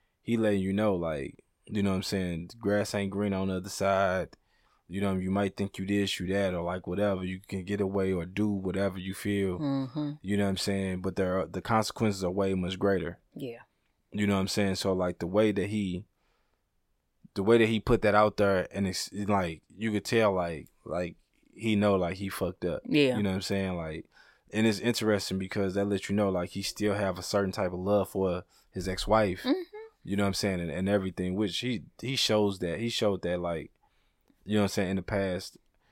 he letting you know, like. You know what I'm saying? The grass ain't green on the other side. You know, you might think you did, you that, or like whatever. You can get away or do whatever you feel. Mm-hmm. You know what I'm saying? But there are the consequences are way much greater. Yeah. You know what I'm saying? So like the way that he, the way that he put that out there, and it's like you could tell like like he know like he fucked up. Yeah. You know what I'm saying? Like, and it's interesting because that lets you know like he still have a certain type of love for his ex wife. Mm-hmm. You know what I'm saying, and, and everything, which he he shows that he showed that like, you know what I'm saying in the past,